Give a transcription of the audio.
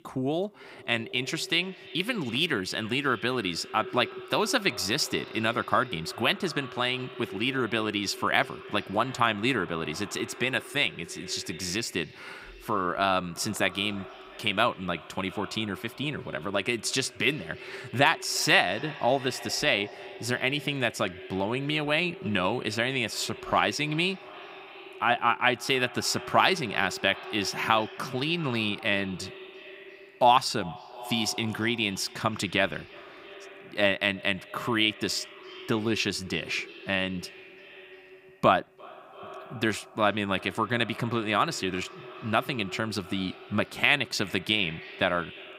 cool and interesting even leaders and leader abilities uh, like those have existed in other card games gwent has been playing with leader abilities forever like one-time leader abilities it's it's been a thing it's it's just existed for um, since that game came out in like 2014 or 15 or whatever like it's just been there that said all this to say is there anything that's like blowing me away no is there anything that's surprising me i, I i'd say that the surprising aspect is how cleanly and awesome these ingredients come together and and, and create this delicious dish and but there's, well, I mean, like, if we're gonna be completely honest here, there's nothing in terms of the mechanics of the game that are